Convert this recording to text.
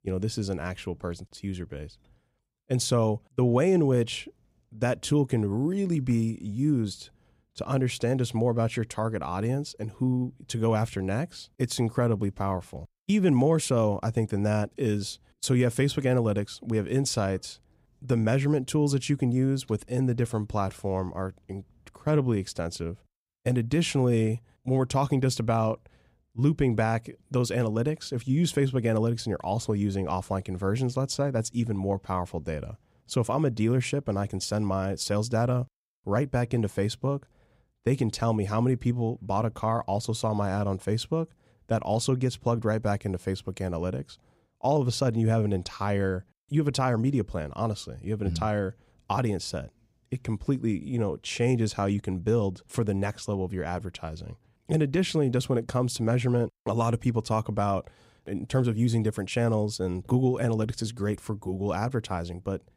you know, this is an actual person, it's user-based. And so the way in which that tool can really be used to understand just more about your target audience and who to go after next, it's incredibly powerful. Even more so, I think than that, is so you have Facebook analytics, we have insights the measurement tools that you can use within the different platform are incredibly extensive and additionally when we're talking just about looping back those analytics if you use facebook analytics and you're also using offline conversions let's say that's even more powerful data so if i'm a dealership and i can send my sales data right back into facebook they can tell me how many people bought a car also saw my ad on facebook that also gets plugged right back into facebook analytics all of a sudden you have an entire you have an entire media plan honestly you have an mm-hmm. entire audience set it completely you know changes how you can build for the next level of your advertising and additionally just when it comes to measurement a lot of people talk about in terms of using different channels and google analytics is great for google advertising but